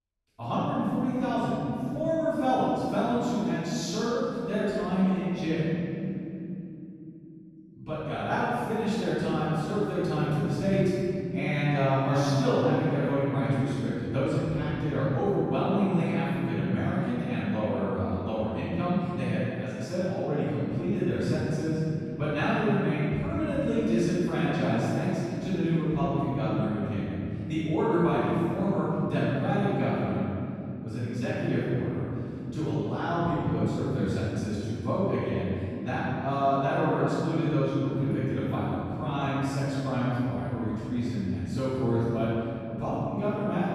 A hundred and forty thousand former felons, felons who had served their time in jail, but got out, finished their time, served their time to the state and uh, are still having their voting rights restricted those impacted are overwhelmingly african american and lower, uh, lower income they had as i said already completed their sentences but now they remain permanently disenfranchised thanks to the new republican governor who came in the order by the former democratic governor was an executive order to allow people who had served their sentences to vote again. That uh, that order excluded those who were convicted of violent crimes, sex crimes, bribery, treason, and so forth. But Republican Governor